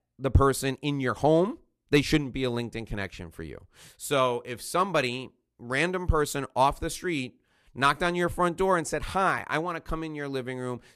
the person in your home, they shouldn't be a LinkedIn connection for you. So, if somebody. Random person off the street knocked on your front door and said, Hi, I want to come in your living room,